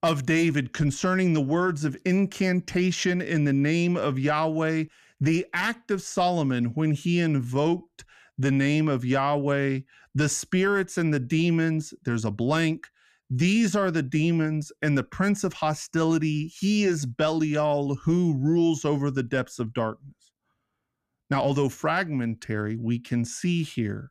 of David concerning the words of incantation in the name of Yahweh, the act of Solomon when he invoked the name of Yahweh, the spirits and the demons. There's a blank. These are the demons and the prince of hostility. He is Belial who rules over the depths of darkness. Now, although fragmentary, we can see here